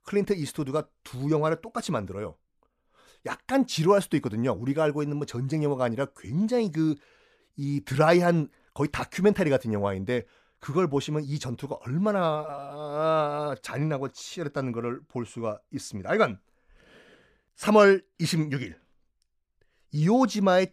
클린트 이스토드가 두 영화를 똑같이 만들어요. 약간 지루할 수도 있거든요. 우리가 알고 있는 뭐 전쟁 영화가 아니라 굉장히 그이 드라이한 거의 다큐멘터리 같은 영화인데 그걸 보시면 이 전투가 얼마나 잔인하고 치열했다는 것을 볼 수가 있습니다. 이건 3월 26일 이오지마의